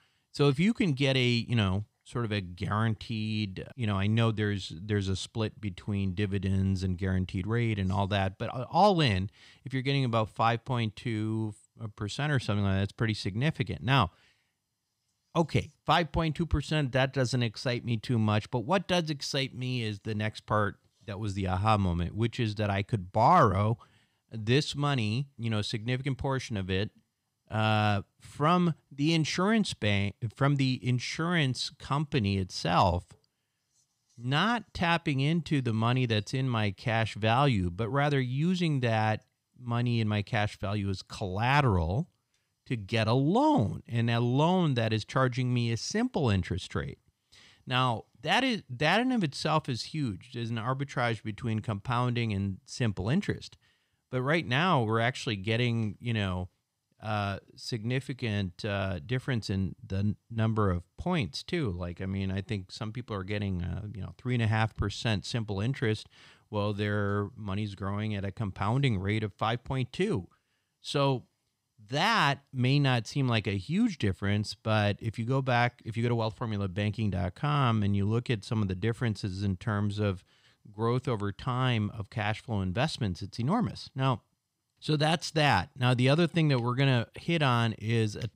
so if you can get a you know sort of a guaranteed you know i know there's there's a split between dividends and guaranteed rate and all that but all in if you're getting about 5.2 percent or something like that, that's pretty significant now okay 5.2 percent that doesn't excite me too much but what does excite me is the next part that was the aha moment which is that i could borrow this money you know a significant portion of it uh from the insurance bank from the insurance company itself not tapping into the money that's in my cash value but rather using that money in my cash value as collateral to get a loan and a loan that is charging me a simple interest rate. Now that is that in of itself is huge. There's an arbitrage between compounding and simple interest. But right now we're actually getting, you know, a uh, significant uh, difference in the n- number of points too. Like, I mean, I think some people are getting, uh, you know, three and a half percent simple interest, while their money's growing at a compounding rate of five point two. So that may not seem like a huge difference, but if you go back, if you go to WealthFormulaBanking.com and you look at some of the differences in terms of growth over time of cash flow investments, it's enormous. Now so that's that now the other thing that we're going to hit on is